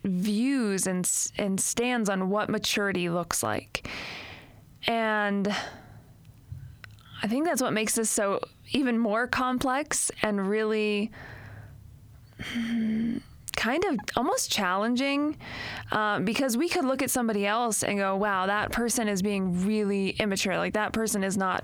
views and and stands on what maturity looks like and I think that's what makes this so even more complex and really kind of almost challenging uh, because we could look at somebody else and go, wow, that person is being really immature. Like that person is not